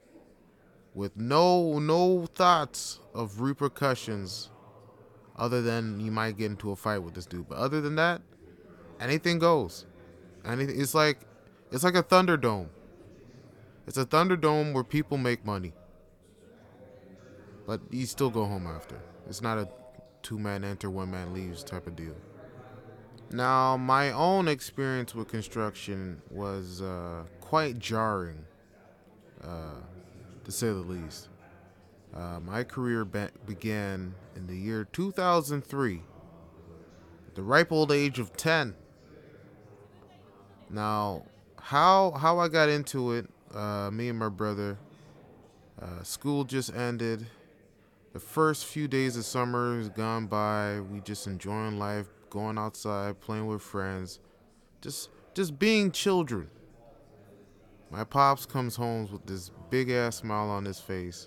with no no thoughts of repercussions other than you might get into a fight with this dude. But other than that, anything goes. Anything it's like it's like a Thunderdome. It's a Thunderdome where people make money. But you still go home after. It's not a two man enter, one man leaves type of deal. Now, my own experience with construction was uh, quite jarring, uh, to say the least. Uh, my career be- began in the year 2003, at the ripe old age of 10. Now, how how I got into it? Uh, me and my brother, uh, school just ended. The first few days of summer's gone by. We just enjoying life. Going outside, playing with friends, just just being children. My pops comes home with this big ass smile on his face